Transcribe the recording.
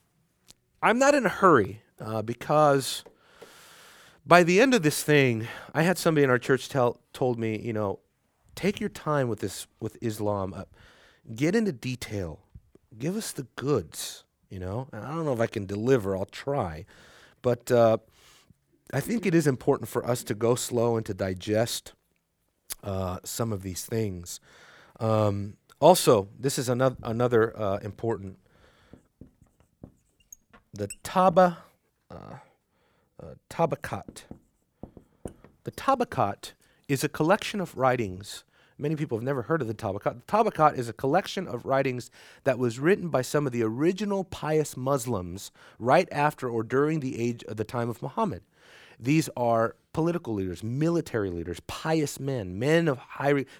i'm not in a hurry uh because by the end of this thing i had somebody in our church tell told me you know take your time with this with islam uh, get into detail give us the goods you know and i don't know if i can deliver i'll try but uh I think it is important for us to go slow and to digest uh, some of these things. Um, also, this is anoth- another another uh, important. The Taba, uh, Tabakat. The Tabakat is a collection of writings. Many people have never heard of the Tabakat. The Tabakat is a collection of writings that was written by some of the original pious Muslims right after or during the age of the time of Muhammad. These are political leaders, military leaders, pious men, men of high, re-